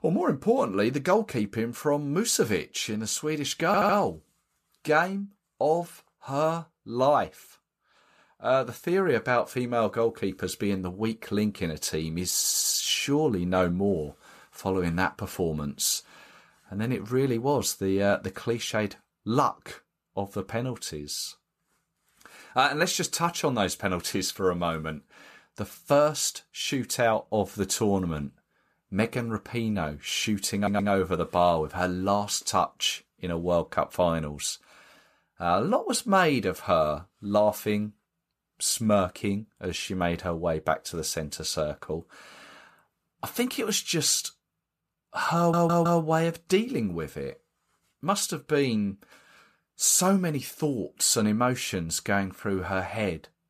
well, more importantly the goalkeeping from musovic in a swedish goal game of her life uh, the theory about female goalkeepers being the weak link in a team is surely no more following that performance and then it really was the uh, the clichéd luck of the penalties uh, and let's just touch on those penalties for a moment the first shootout of the tournament Megan Rapino shooting over the bar with her last touch in a World Cup finals. Uh, a lot was made of her laughing, smirking as she made her way back to the centre circle. I think it was just her way of dealing with it. Must have been so many thoughts and emotions going through her head